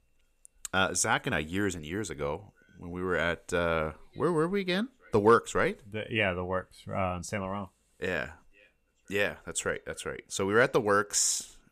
uh, Zach and I years and years ago when we were at uh, where were we again? The works, right? The, yeah, the works, uh, Saint Laurent. Yeah, yeah that's, right. yeah, that's right, that's right. So we were at the works.